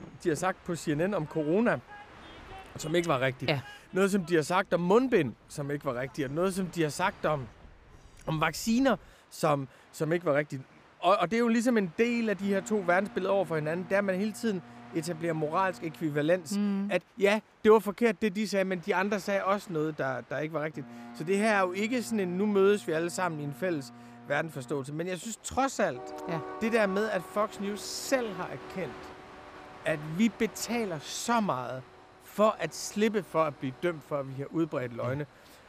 de har sagt på CNN om corona, som ikke var rigtigt. Ja. Noget, som de har sagt om mundbind, som ikke var rigtigt, og noget, som de har sagt om, om vacciner, som, som ikke var rigtigt og, det er jo ligesom en del af de her to verdensbilleder over for hinanden, der man hele tiden etablerer moralsk ekvivalens, mm. at ja, det var forkert det, de sagde, men de andre sagde også noget, der, der, ikke var rigtigt. Så det her er jo ikke sådan en, nu mødes vi alle sammen i en fælles verdensforståelse. Men jeg synes at trods alt, ja. det der med, at Fox News selv har erkendt, at vi betaler så meget for at slippe for at blive dømt for, at vi har udbredt løgne. Ja.